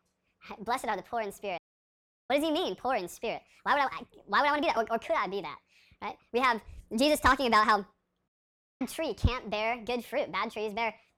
blessed are the poor in spirit what does he mean poor in spirit why would I why would I want to be that or, or could I be that right we have Jesus talking about how bad tree can't bear good fruit bad trees bear